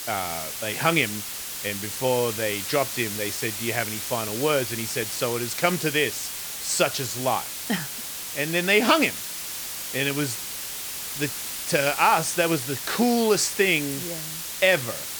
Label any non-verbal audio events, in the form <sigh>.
uh, they hung him, and before they dropped him, they said, "Do you have any final words?" And he said, "So it has come to this, such as life," <laughs> and then they hung him, and it was. To us, that was the coolest thing yeah. ever